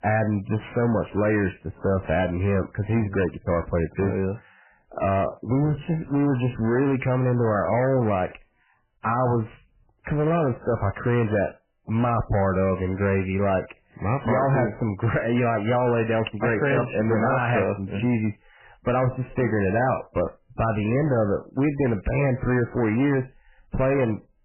adding just so much layers to stuff. Adding him because he's a great guitar player too. Yeah. Uh, we was just we were just really coming into our own. Like I was because a lot of the stuff I cringe at my part of in gravy. Like y'all too. had some great, y- like y'all laid down some I great stuff, and then I had stuff, some yeah. cheesy. But I was just figuring it out. But by the end of it, we'd been a band three or four years playing